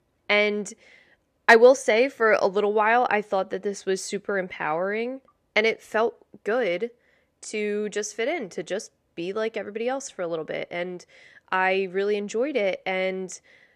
And I will say, for a little while, I thought that this was super empowering and it felt good to just fit in, to just be like everybody else for a little bit. And I really enjoyed it. And